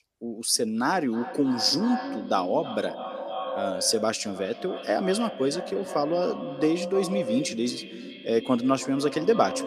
o cenário, o conjunto da obra Sebastian Vettel é a mesma coisa que eu falo desde 2020, desde quando nós tivemos aquele debate.